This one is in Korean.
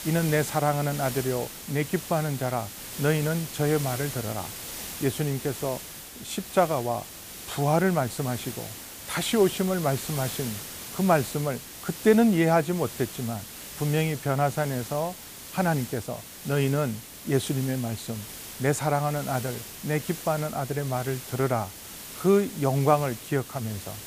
이는 내 사랑하는 아들이요 내 기뻐하는 자라 너희는 저의 말을 들어라 예수님께서 십자가와 부활을 말씀하시고 다시 오심을 말씀하신 그 말씀을 그때는 이해하지 못했지만 분명히 변화산에서 하나님께서 너희는 예수님의 말씀 내 사랑하는 아들 내 기뻐하는 아들의 말을 들으라. 그 영광을 기억하면서